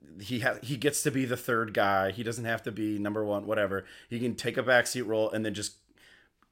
he gets to be the third guy he doesn't have to be number one whatever he can take a backseat role and then just